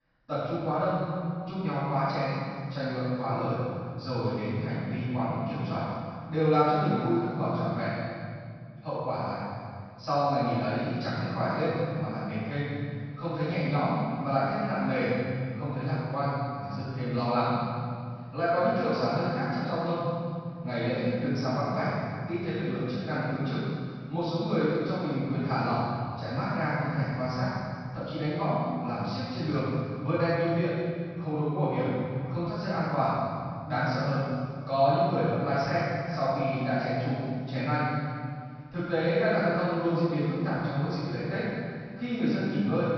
tập trung quá đông, chúc nhau quá chén, tranh luận quá lời, rồi đến những hành vi quá mức kiểm soát đều làm cho niềm vui không còn trọn vẹn. Hậu quả là sau ngày nghỉ ấy chẳng thấy khỏe lên mà lại mệt thêm, không thấy nhẹ nhõm mà lại thêm nặng nề, không thấy lạc quan mà rước thêm lo lắng. Lại có những kiểu xả hơi khác trong giao thông. Ngày lễ đường xa vắng vẻ, ít thấy lực lượng chức năng ứng trực. Một số người tự cho mình quyền thả lỏng, chạy mát ga không thèm quan sát, thậm chí đánh võng, làm siếc trên đường, vượt đen tùy tiện, không đội mũ bảo hiểm, không thắt dây an toàn. Đáng sợ hơn, có những người vẫn lái xe sau khi đã chén chú, chén anh. Thực tế tai nạn giao thông luôn diễn biến phức tạp trong mỗi dịp lễ Tết. Khi người dân nghỉ ngơi